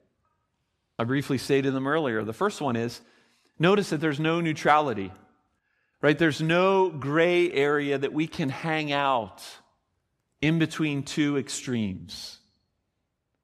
I briefly stated them earlier. The first one is notice that there's no neutrality, right? There's no gray area that we can hang out. In between two extremes.